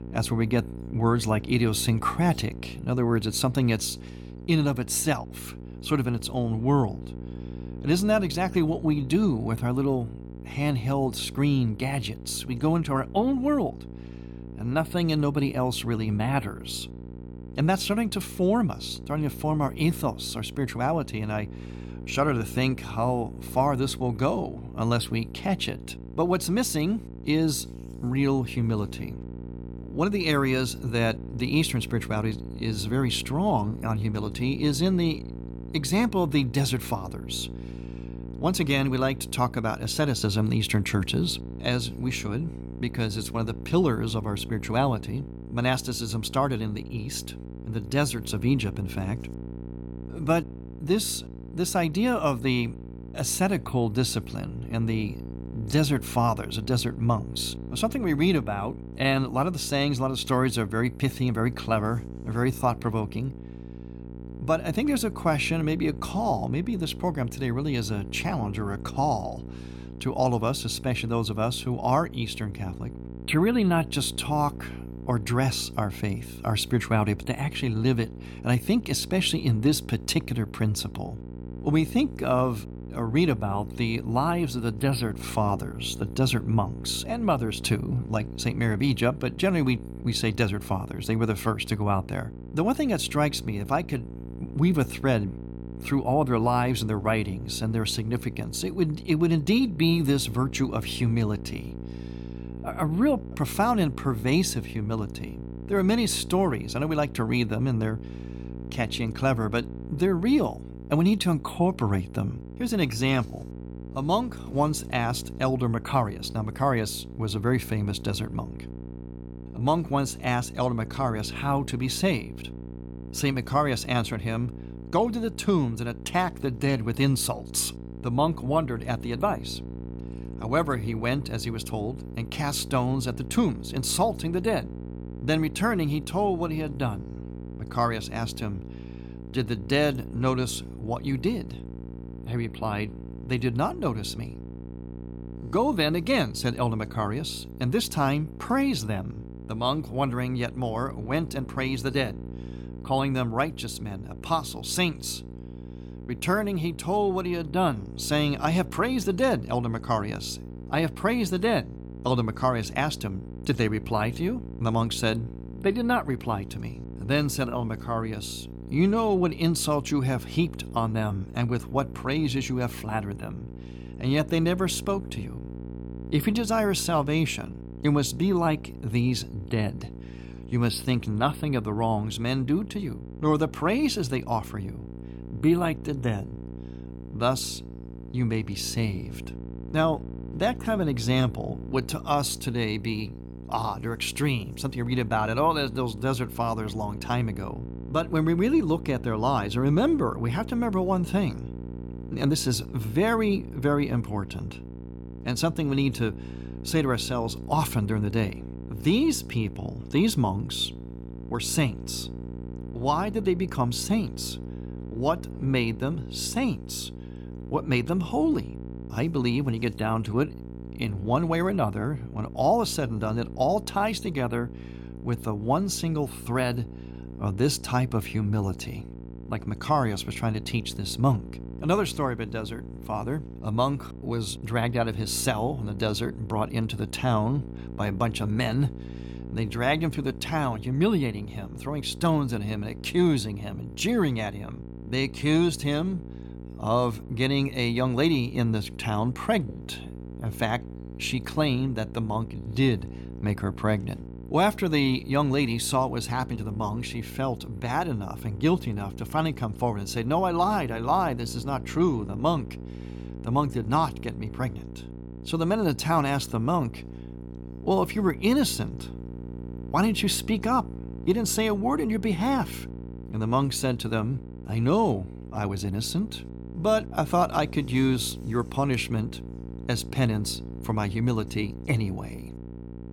That's where we get words like idiosyncratic. In other words, it's something that's in and of itself, sort of in its own world. And isn't that exactly what we do with our little handheld screen gadgets? We go into our own world and nothing and nobody else really matters and that's starting to form us starting to form our ethos our spirituality and i shudder to think how far this will go unless we catch it but what's missing is real humility one of the areas that the eastern spirituality is very strong on humility is in the example of the desert fathers once again we like to talk about asceticism in the eastern churches as we should because it's one of the pillars of our spirituality. Monasticism started in the East, in the deserts of Egypt, in fact. But this, this idea of the ascetical discipline and the desert fathers, the desert monks, is something we read about, and a lot of the sayings, a lot of the stories are very pithy and very clever, very thought-provoking. But I think there's a question, maybe a call. Maybe this program today really is a challenge or a call to all of us especially those of us who are eastern catholic to really not just talk or dress our faith our spirituality but to actually live it and i think especially in this particular principle when we think of or read about the lives of the desert fathers the desert monks and mothers too like saint mary of egypt but generally we, we say desert fathers they were the first to go out there the one thing that strikes me if i could weave a thread through all of their lives and their writings and their significance. It would it would indeed be this virtue of humility. A, a real profound and pervasive humility. There are many stories, I know we like to read them and they're catchy and clever, but they're real, and we need to incorporate them. Here's an example. A monk once asked Elder Macarius. Now Macarius was a very famous desert monk. A monk once asked Elder Macarius how to be saved. Saint Macarius answered him, Go to the tombs and attack the dead with insults. The monk wondered at the advice. However, he went, as he was told, and cast stones at the tombs, insulting the dead. Then returning, he told what he had done. Macarius asked him, Did the dead notice what you did? He replied, They did not notice me. Go then again, said Elder Macarius, and this time praise them. The monk, wondering yet more, went and praised the dead. Calling them righteous men, apostles, saints. Returning, he told what he had done, saying, I have praised the dead, Elder Macarius. I have praised the dead. Elder Macarius asked him, Did they reply to you? The monk said, They did not reply to me. Then said Elder Macarius, You know what insults you have heaped on them, and with what praises you have flattered them, and yet they never spoke to you. If you desire salvation, you must be like these dead. You must think nothing of the wrongs men do to you, nor the praises they offer you. Be like the dead, thus you may be saved. Now that kind of an example would to us today be odd or extreme, something you read about it. all oh, those desert fathers long time ago. But when we really look at their lives remember, we have to remember one thing, and this is very, very important, and something we need to say to ourselves often during the day. These people, these monks, were saints. Why did they become saints? What made them saints? What made them holy? I believe when you get down to it, in one way or another, when all is said and done, it all ties together with the one single thread of this type of humility, like Macarius was trying to teach this monk. Another story about desert Father. A monk was dragged out of his cell in the desert and brought into the town by a bunch of men. And they dragged him through the town, humiliating him, throwing stones at him and accusing him and jeering at him. They accused him of getting a young lady in this town pregnant. In fact, she claimed that the monk did make her pregnant well, after the young lady saw what was happening to the monk, she felt bad enough and guilty enough to finally come forward and say, "no, i lied. i lied. this is not true. the monk the monk did not get me pregnant." so the men in the town asked the monk, "well, if you were innocent, why didn't you speak up? you didn't say a word in your behalf." and the monk said to them, "i know i was innocent, but i thought i could use your punishment as penance for my humility, anyway.